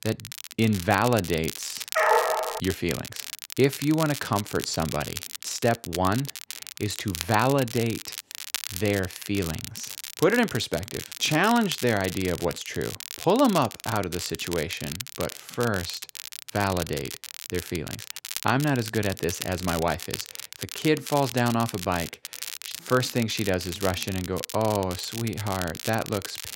that invalidates your feelings. If you want to comfort somebody, step one is to validate their feelings, put it in perspective, challenge their idea of what's true pull them up out of the situation, but first validate their feelings. I'm not as good at this as my wife is. If a kid falls down off a bike, the first thing she does is rush in and go, oh sweetheart, that looks